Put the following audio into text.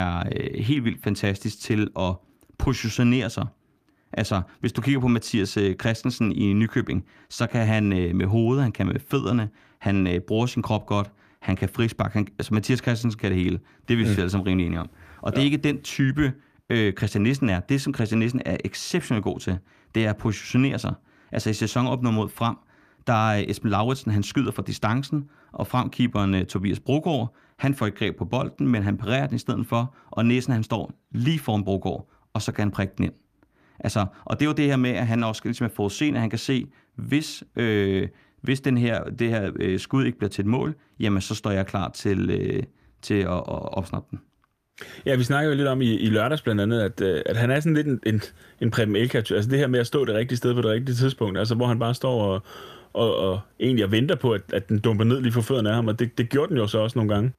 helt vildt fantastisk til at positionere sig. Altså, hvis du kigger på Mathias Christensen i Nykøbing, så kan han med hovedet, han kan med fødderne, han bruger sin krop godt, han kan frisk bakke, han Altså, Mathias Christensen kan det hele. Det vil vi, vi selv ja. som rimelig enige om. Og det er ja. ikke den type, øh, Christian Nissen er. Det, som Christian Nissen er exceptionelt god til, det er at positionere sig. Altså, i sæsonen mod frem, der er Esben Lauritsen, han skyder fra distancen, og fremkeeperen Æ, Tobias Brogaard, han får et greb på bolden, men han parerer den i stedet for, og Nissen, han står lige foran Brogaard, og så kan han prikke den ind. Altså, og det er jo det her med, at han også kan ligesom forudset, at han kan se, hvis... Øh, hvis den her, det her øh, skud ikke bliver til et mål, jamen så står jeg klar til, øh, til at, at, at opsnappe den. Ja, vi snakkede jo lidt om i, i lørdags blandt andet, at, øh, at han er sådan lidt en, en, en primæl-catcher. Altså det her med at stå det rigtige sted på det rigtige tidspunkt. Altså hvor han bare står og, og, og egentlig og venter på, at, at den dumper ned lige for fødderne af ham. Og det, det gjorde den jo så også nogle gange.